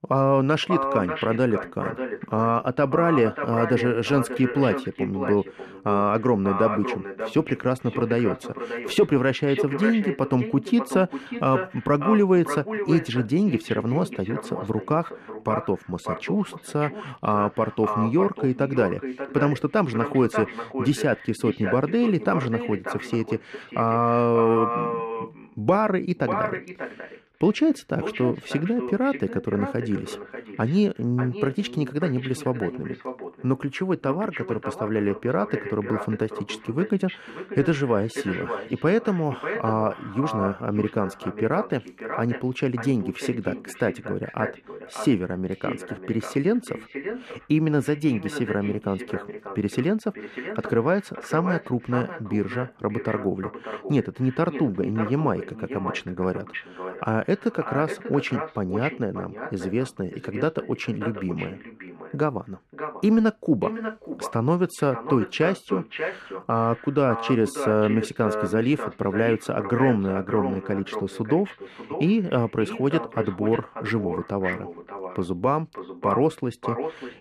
нашли ткань продали ткань отобрали даже женские платья я помню был огромная добыча все прекрасно продается все превращается в деньги потом кутится прогуливается эти же деньги все равно остаются в руках портов массачусетса портов нью йорка и так далее потому что там же находятся десятки сотни борделей там же находятся все эти бары и так далее Получается так, что всегда пираты, которые находились, они практически никогда не были свободными. Но ключевой товар, который поставляли пираты, который был фантастически выгоден, это живая сила. И поэтому а, южноамериканские пираты, они получали деньги всегда, кстати говоря, от североамериканских переселенцев именно за деньги североамериканских переселенцев открывается самая крупная биржа работорговли. Нет, это не Тартуга и не Ямайка, как обычно говорят. А это как раз очень понятная нам, известная и когда-то очень любимая Гавана. Именно Куба становится той частью, куда через Мексиканский залив отправляются огромное-огромное количество судов и происходит отбор живого товара. По зубам. По рослости